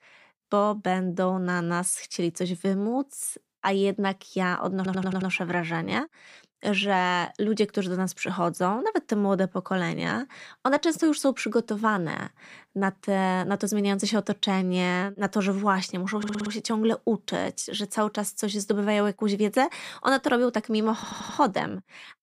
Bo będą na nas chcieli coś wymóc, a jednak ja odnoszę wrażenie, że ludzie, którzy do nas przychodzą, nawet te młode pokolenia, one często już są przygotowane na, te, na to zmieniające się otoczenie, na to, że właśnie muszą się ciągle uczyć, że cały czas coś zdobywają jakąś wiedzę, one to robią tak mimochodem,